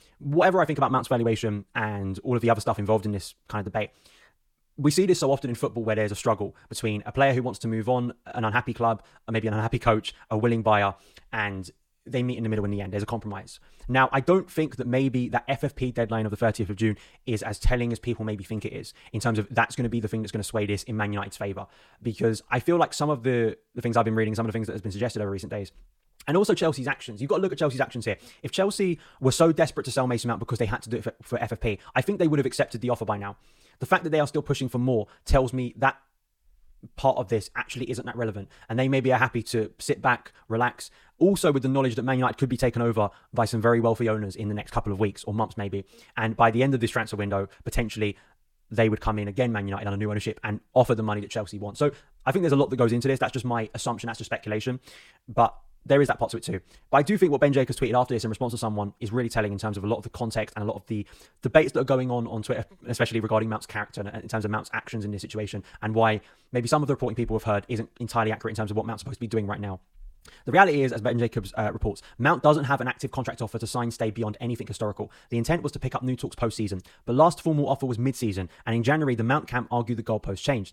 whatever I think about Mount's valuation and all of the other stuff involved in this kind of debate. We see this so often in football where there's a struggle between a player who wants to move on, an unhappy club, or maybe an unhappy coach, a willing buyer, and they meet in the middle in the end. There's a compromise. Now, I don't think that maybe that FFP deadline of the 30th of June is as telling as people maybe think it is in terms of that's going to be the thing that's going to sway this in Man United's favour. Because I feel like some of the. The things I've been reading, some of the things that has been suggested over recent days. And also Chelsea's actions. You've got to look at Chelsea's actions here. If Chelsea were so desperate to sell Mason Mount because they had to do it for, for FFP, I think they would have accepted the offer by now. The fact that they are still pushing for more tells me that part of this actually isn't that relevant. And they maybe are happy to sit back, relax. Also with the knowledge that Man United could be taken over. By some very wealthy owners in the next couple of weeks or months, maybe. And by the end of this transfer window, potentially they would come in again, Man United, under new ownership and offer the money that Chelsea wants. So I think there's a lot that goes into this. That's just my assumption. That's just speculation. But there is that part to it, too. But I do think what Ben Jacobs tweeted after this in response to someone is really telling in terms of a lot of the context and a lot of the. Debates that are going on on Twitter, especially regarding Mount's character and in terms of Mount's actions in this situation, and why maybe some of the reporting people have heard isn't entirely accurate in terms of what Mount's supposed to be doing right now. The reality is, as Ben Jacobs uh, reports, Mount doesn't have an active contract offer to sign stay beyond anything historical. The intent was to pick up new talks postseason. season, but last formal offer was mid season, and in January the Mount camp argued the goalpost changed.